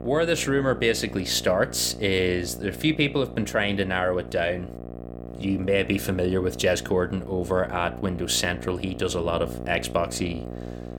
where this rumor basically starts is there are a few people have been trying to narrow it down. You may be familiar with Jez Corden over at Windows Central, he does a lot of Xboxy